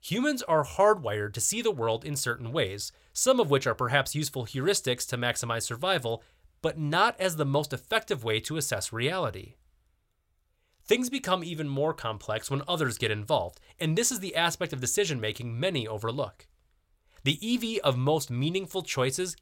Humans are hardwired to see the world in certain ways, some of which are perhaps useful heuristics to maximize survival, but not as the most effective way to assess reality. Things become even more complex when others get involved, and this is the aspect of decision making many overlook. The EV of most meaningful choices